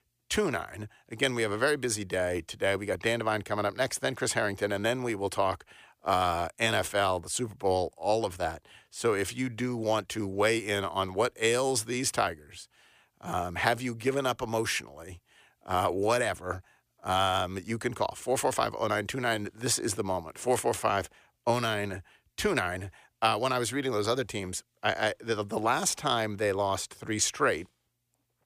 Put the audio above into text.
Again, we have a very busy day today. We got Dan Devine coming up next, then Chris Harrington, and then we will talk uh, NFL, the Super Bowl, all of that. So if you do want to weigh in on what ails these Tigers, um, have you given up emotionally, uh, whatever. Um, you can call four four five oh nine two nine. This is the moment four four five oh nine two nine. When I was reading those other teams, I, I, the, the last time they lost three straight,